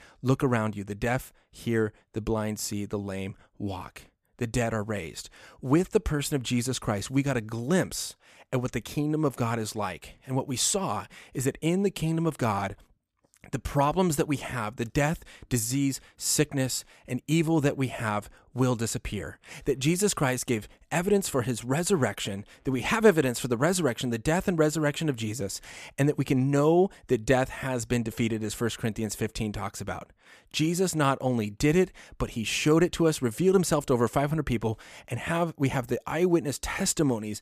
Look around you. The deaf hear, the blind see, the lame walk. The dead are raised. With the person of Jesus Christ, we got a glimpse at what the kingdom of God is like. And what we saw is that in the kingdom of God, the problems that we have, the death, disease, sickness, and evil that we have will disappear. That Jesus Christ gave evidence for his resurrection, that we have evidence for the resurrection, the death, and resurrection of Jesus, and that we can know that death has been defeated, as 1 Corinthians 15 talks about. Jesus not only did it, but he showed it to us, revealed himself to over 500 people, and have, we have the eyewitness testimonies